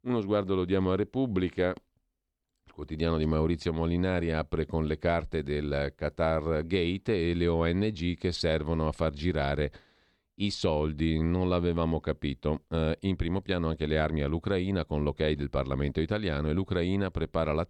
uno sguardo lo diamo a Repubblica, il quotidiano di Maurizio Molinari apre con le carte del Qatar Gate e le ONG che servono a far girare. I soldi, non l'avevamo capito. Eh, in primo piano anche le armi all'Ucraina con l'ok del Parlamento italiano, e l'Ucraina prepara